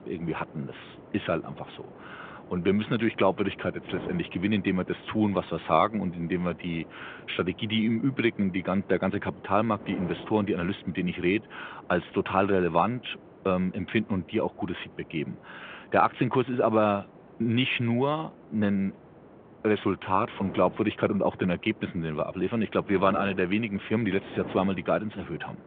irgendwie hatten. Das ist halt einfach so. Und wir müssen natürlich Glaubwürdigkeit jetzt letztendlich gewinnen, indem wir das tun, was wir sagen und indem wir die Strategie, die im Übrigen die, der ganze Kapitalmarkt, die Investoren, die Analysten, mit denen ich rede, als total relevant ähm, empfinden und die auch gutes Feedback geben. Der Aktienkurs ist aber nicht nur ein... Resultat von Glaubwürdigkeit und auch den Ergebnissen, den wir abliefern. Ich glaube, wir waren eine der wenigen Firmen, die letztes Jahr zweimal die Guidance erhöht haben.